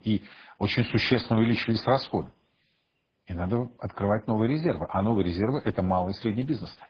и очень существенно увеличились расходы. И надо открывать новые резервы. А новые резервы ⁇ это малый и средний бизнес.